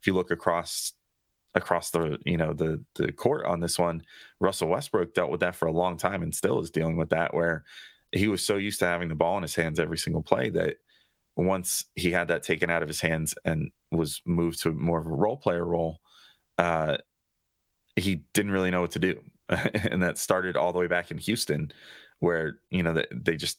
you look across across the you know the the court on this one, Russell Westbrook dealt with that for a long time and still is dealing with that. Where he was so used to having the ball in his hands every single play that once he had that taken out of his hands and was moved to more of a role player role, uh, he didn't really know what to do. and that started all the way back in Houston, where you know they just